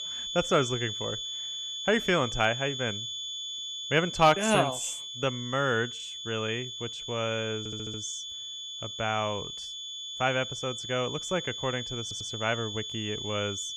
That's what I was looking for. How are you feeling, Ty? How you been? We haven't talked no. since the merge, really, which was about five episodes ago. It looks like, according to the Survivor Wiki, it was